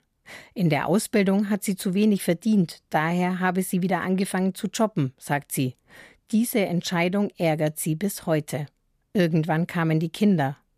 In der Ausbildung hat sie zu wenig verdient, daher habe sie wieder angefangen zu jobben, sagt sie. Diese Entscheidung ärgert sie bis heute. Irgendwann kamen die Kinder.